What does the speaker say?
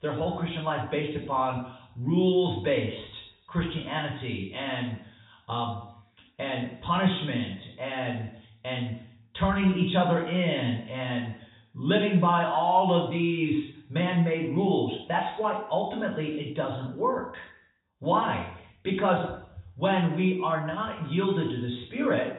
their whole christian life based upon rules based christianity and um and punishment and and turning each other in and living by all of these man-made rules that's why ultimately it doesn't work why because when we are not yielded to the spirit